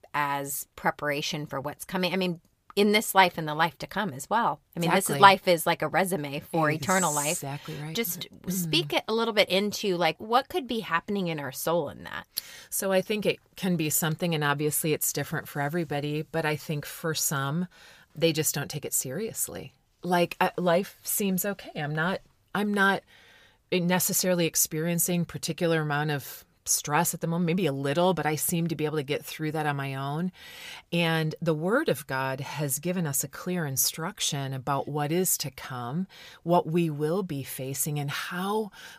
as preparation for what's coming i mean in this life and the life to come as well i mean exactly. this is, life is like a resume for exactly eternal life exactly right just right. speak mm. it a little bit into like what could be happening in our soul in that so i think it can be something and obviously it's different for everybody but i think for some they just don't take it seriously like uh, life seems okay i'm not i'm not necessarily experiencing particular amount of Stress at the moment, maybe a little, but I seem to be able to get through that on my own. And the Word of God has given us a clear instruction about what is to come, what we will be facing, and how